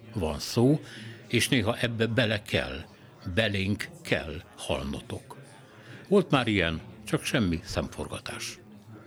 van szó, és néha ebbe bele kell, belénk kell halnotok. Volt már ilyen, csak semmi szemforgatás.